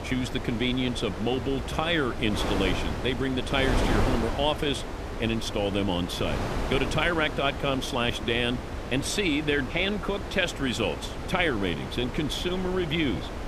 choose the convenience of mobile tire installation. They bring the tires to your home or office and install them on site. Go to tirerackcom Dan and see their hand-cooked test results, tire ratings, and consumer reviews.